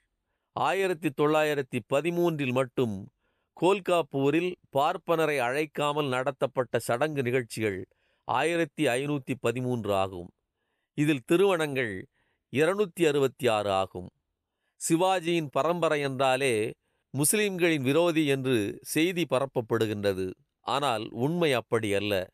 ஆயிரத்தி தொள்ளாயிரத்தி பதிமூன்றில் மட்டும் கோல்காபூரில் பார்ப்பனரை அழைக்காமல் நடத்தப்பட்ட சடங்கு நிகழ்ச்சிகள் ஆயிரத்தி ஐநூற்றி பதிமூன்று ஆகும் இதில் திருவனங்கள் இருநூற்றி அறுபத்தி ஆறு ஆகும் சிவாஜியின் பரம்பரை என்றாலே முஸ்லிம்களின் விரோதி என்று செய்தி பரப்பப்படுகின்றது ஆனால் உண்மை அப்படி அல்ல